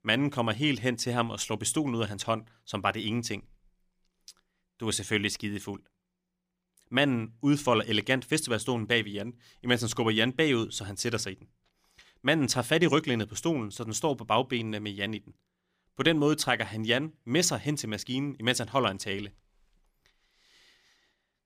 Manden kommer helt hen til ham og slår pistolen ud af hans hånd, som bare det er ingenting. Du er selvfølgelig skide fuld. Manden udfolder elegant festivalstolen bag ved Jan, imens han skubber Jan bagud, så han sætter sig i den. Manden tager fat i ryglænet på stolen, så den står på bagbenene med Jan i den. På den måde trækker han Jan med sig hen til maskinen, imens han holder en tale.